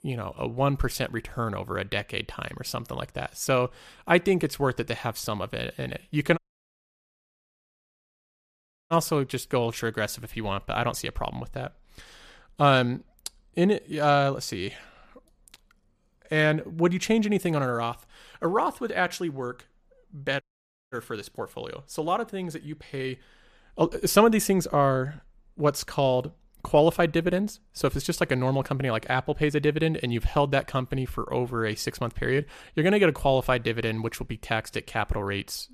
you know, a one percent return over a decade time or something like that. So I think it's worth it to have some of it in it. You can also just go ultra aggressive if you want, but I don't see a problem with that. Um in it uh let's see. And would you change anything on a Roth? A Roth would actually work Better for this portfolio. So, a lot of things that you pay, some of these things are what's called qualified dividends. So, if it's just like a normal company like Apple pays a dividend and you've held that company for over a six month period, you're going to get a qualified dividend, which will be taxed at capital rates